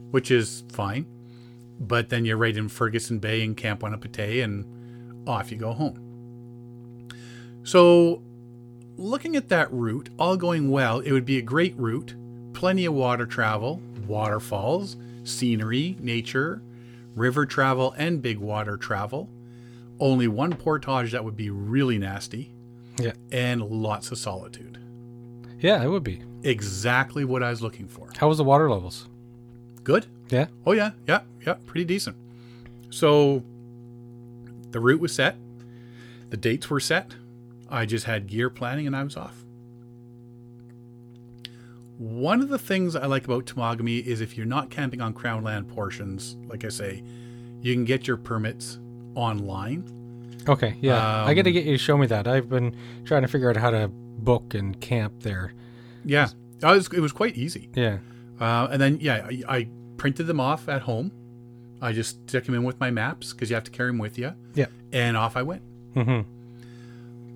which is fine. But then you're right in Ferguson Bay and camp on and off you go home. So, looking at that route, all going well, it would be a great route. Plenty of water travel, waterfalls, scenery, nature. River travel and big water travel. Only one portage that would be really nasty. Yeah. And lots of solitude. Yeah, it would be exactly what I was looking for. How was the water levels? Good. Yeah. Oh, yeah. Yeah. Yeah. Pretty decent. So the route was set. The dates were set. I just had gear planning and I was off. One of the things I like about Tamagami is if you're not camping on Crown Land portions, like I say, you can get your permits online. Okay. Yeah. Um, I got to get you to show me that. I've been trying to figure out how to book and camp there. Yeah. It was, was, it was quite easy. Yeah. Uh, and then, yeah, I, I printed them off at home. I just took them in with my maps because you have to carry them with you. Yeah. And off I went. Mm hmm.